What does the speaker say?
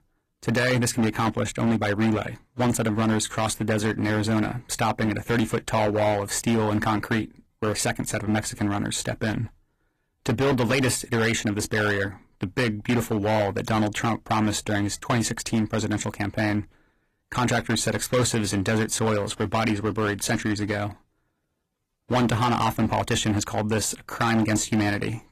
Today, this can be accomplished only by relay. One set of runners cross the desert in Arizona, stopping at a 30 foot tall wall of steel and concrete, where a second set of Mexican runners step in. To build the latest iteration of this barrier, the big, beautiful wall that Donald Trump promised during his 2016 presidential campaign, contractors set explosives in desert soils where bodies were buried centuries ago. One Tahana Otham politician has called this a crime against humanity,